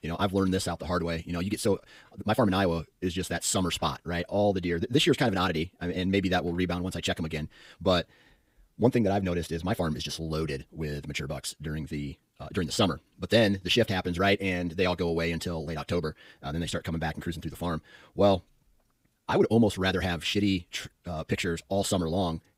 you know, I've learned this out the hard way, you know, you get so my farm in Iowa is just that summer spot, right? All the deer th- this year is kind of an oddity. And maybe that will rebound once I check them again. But one thing that I've noticed is my farm is just loaded with mature bucks during the uh, during the summer, but then the shift happens, right? And they all go away until late October. Uh, then they start coming back and cruising through the farm. Well, I would almost rather have shitty uh, pictures all summer long,